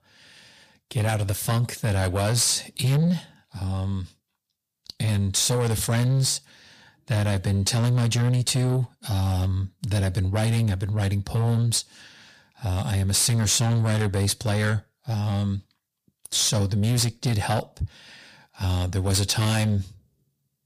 get out of the funk that I was in. Um, and so are the friends that I've been telling my journey to, um, that I've been writing. I've been writing poems. Uh, I am a singer-songwriter, bass player, um, so the music did help. Uh, there was a time